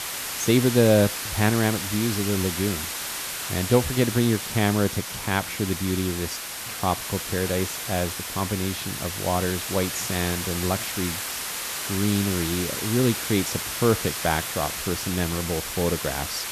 savor the panoramic views of the lagoon. And don't forget to bring your camera to capture the beauty of this tropical paradise, as the combination of waters, white sand, and luxury greenery really creates a perfect backdrop for some memorable photographs